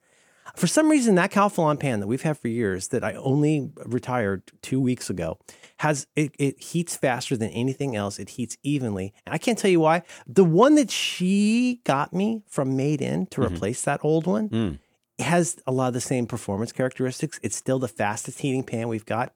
For some reason, that Calphalon pan that we've had for years that I only retired two weeks ago has—it it heats faster than anything else. It heats evenly, and I can't tell you why. The one that she got me from Made in to mm-hmm. replace that old one. Mm. It has a lot of the same performance characteristics. It's still the fastest heating pan we've got.